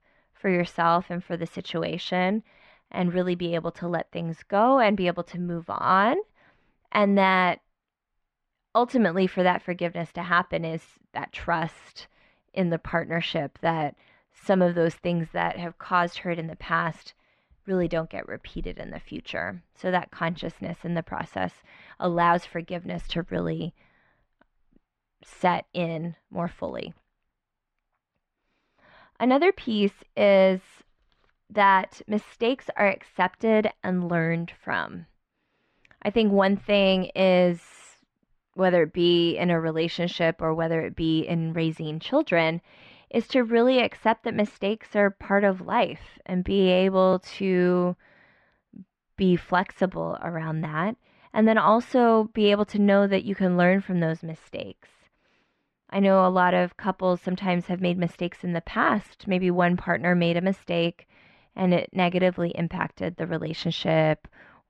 for yourself and for the situation, and really be able to let things go and be able to move on, and that ultimately for that forgiveness to happen is that trust in the partnership that. Some of those things that have caused hurt in the past really don't get repeated in the future. So, that consciousness in the process allows forgiveness to really set in more fully. Another piece is that mistakes are accepted and learned from. I think one thing is whether it be in a relationship or whether it be in raising children is to really accept that mistakes are part of life and be able to be flexible around that and then also be able to know that you can learn from those mistakes. I know a lot of couples sometimes have made mistakes in the past, maybe one partner made a mistake and it negatively impacted the relationship